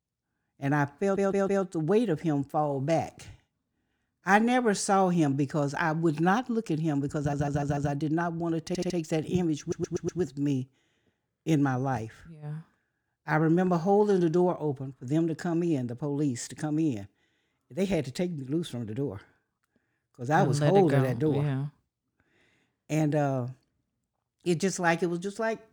And I felt the weight of him fall back. I never saw him because I would not look at him because I did not want to take that image with me in my life. Yeah. I remember holding the door open for them to come in, the police to come in. They had to take me loose from the door. Cause I Don't was holding that door. Yeah. And uh it just like it was just like